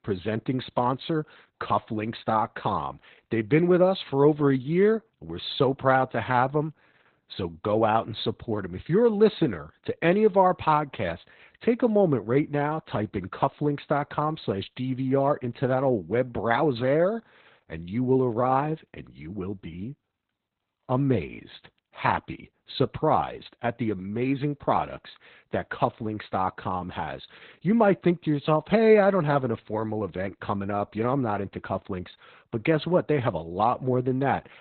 presenting sponsor cufflinks.com they've been with us for over a year and we're so proud to have them so go out and support them if you're a listener to any of our podcasts take a moment right now type in cufflinks.com slash dvr into that old web browser and you will arrive and you will be amazed happy Surprised at the amazing products that Cufflinks.com has, you might think to yourself, "Hey, I don't have an informal event coming up. You know, I'm not into Cufflinks, but guess what? They have a lot more than that.